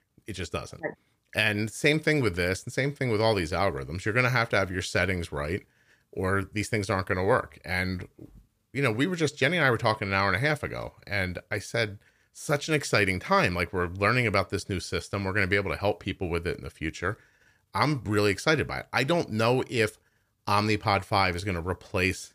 It just doesn't. Right. And same thing with this, and same thing with all these algorithms. You're going to have to have your settings right, or these things aren't going to work. And, you know, we were just, Jenny and I were talking an hour and a half ago, and I said, such an exciting time. Like, we're learning about this new system, we're going to be able to help people with it in the future. I'm really excited by it. I don't know if Omnipod 5 is going to replace